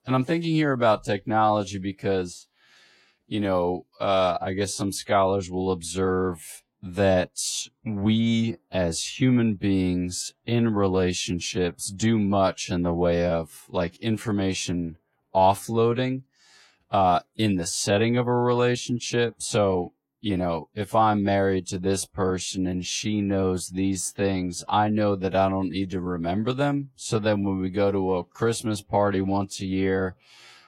and i'm thinking here about technology because you know uh, i guess some scholars will observe that we as human beings in relationships do much in the way of like information offloading uh, in the setting of a relationship so you know if i'm married to this person and she knows these things i know that i don't need to remember them so then when we go to a christmas party once a year